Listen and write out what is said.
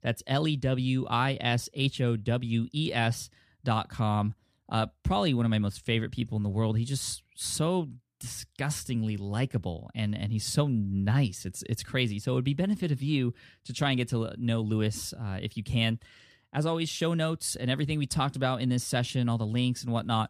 That's L-E-W-I-S-H-O-W-E-S.com. Uh, probably one of my most favorite people in the world. He just so disgustingly likable and and he's so nice it's it's crazy so it would be benefit of you to try and get to know lewis uh if you can as always show notes and everything we talked about in this session all the links and